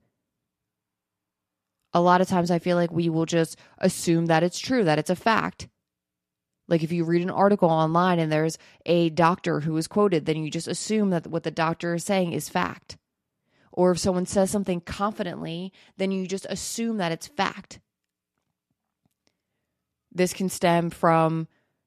a lot of times I feel like we will just assume that it's true, that it's a fact. Like if you read an article online and there's a doctor who is quoted, then you just assume that what the doctor is saying is fact. Or if someone says something confidently, then you just assume that it's fact this can stem from